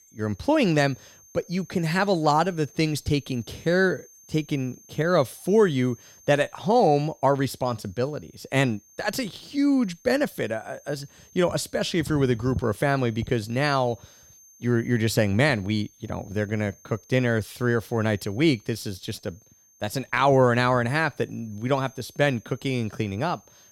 you're employing them but you can have a lot of the things taken care Taken care of for you that at home are responsibilities, and that's a huge benefit. As you know, especially if you're with a group or a family, because now you're you're just saying, man, we you know they're gonna cook dinner three or four nights a week. This is just a that's an hour, an hour and a half that we don't have to spend cooking and cleaning up.